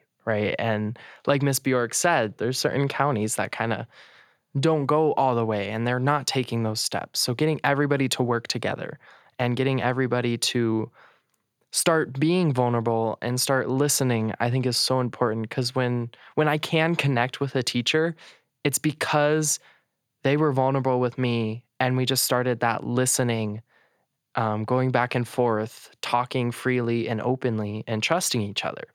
right? And like Miss Bjork said, there's certain counties that kind of don't go all the way and they're not taking those steps. So getting everybody to work together and getting everybody to start being vulnerable and start listening i think is so important because when when i can connect with a teacher it's because they were vulnerable with me and we just started that listening um, going back and forth talking freely and openly and trusting each other